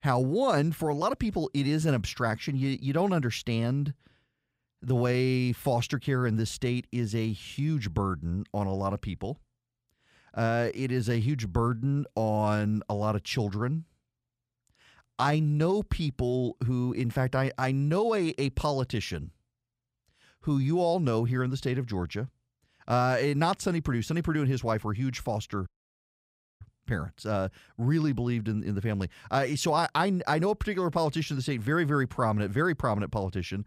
How one, for a lot of people, it is an abstraction you you don't understand the way foster care in this state is a huge burden on a lot of people. Uh, it is a huge burden on a lot of children. I know people who in fact I I know a, a politician who you all know here in the state of Georgia uh not Sunny Purdue, Sonny Purdue Sonny Perdue and his wife were huge foster parents uh, really believed in, in the family uh, so I, I I know a particular politician in the state very very prominent very prominent politician